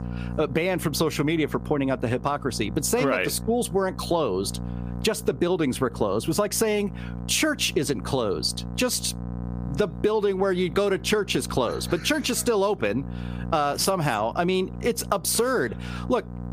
uh, banned from social media for pointing out the hypocrisy but saying right. that the schools weren't closed just the buildings were closed was like saying church isn't closed just the building where you go to church is closed but church is still open uh somehow i mean it's absurd look